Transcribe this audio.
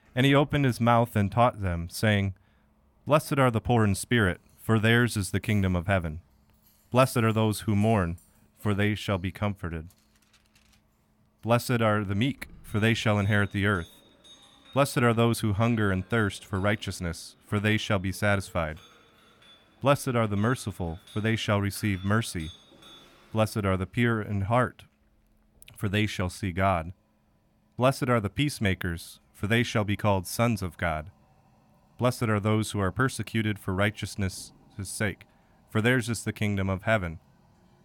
and he opened his mouth and taught them, saying, Blessed are the poor in spirit, for theirs is the kingdom of heaven. Blessed are those who mourn, for they shall be comforted. Blessed are the meek, for they shall inherit the earth. Blessed are those who hunger and thirst for righteousness, for they shall be satisfied. Blessed are the merciful, for they shall receive mercy. Blessed are the pure in heart, for they shall see God. Blessed are the peacemakers, for they shall be called sons of God. Blessed are those who are persecuted for righteousness' sake, for theirs is the kingdom of heaven.